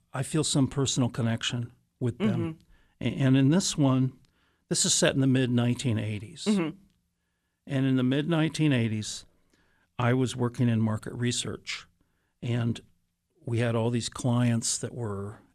I feel some personal connection with them. Mm-hmm. And in this one, this is set in the mid 1980s. Mm-hmm. And in the mid 1980s, I was working in market research. And we had all these clients that were